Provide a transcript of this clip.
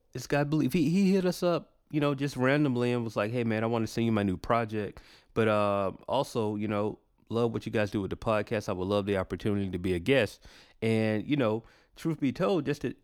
it's God believe he, he hit us up, you know, just randomly and was like, Hey man, I want to send you my new project. But uh, also, you know, love what you guys do with the podcast. I would love the opportunity to be a guest. And, you know, truth be told, just that